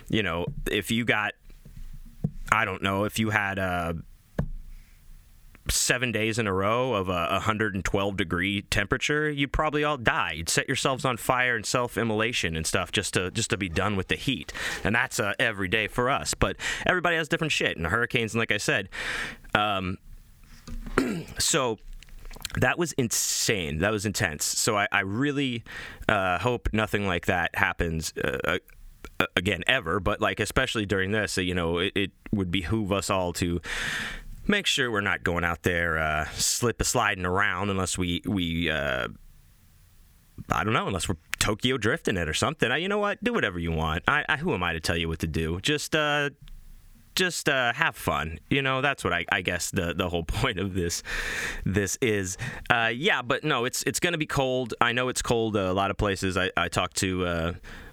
you know, if you got, I don't know, if you had a uh, seven days in a row of a hundred and twelve degree temperature, you'd probably all die. You'd set yourselves on fire and self immolation and stuff just to just to be done with the heat. And that's a uh, every day for us. But everybody has different shit and hurricanes. And like I said, um, so that was insane. That was intense. So I I really. Uh, hope nothing like that happens uh again ever but like especially during this you know it, it would behoove us all to make sure we're not going out there uh slip a sliding around unless we we uh I don't know unless we're Tokyo drifting it or something I, you know what do whatever you want i I who am I to tell you what to do just uh just uh have fun you know that's what i I guess the the whole point of this this is. Uh, yeah but no it's it's gonna be cold I know it's cold uh, a lot of places I, I talked to uh,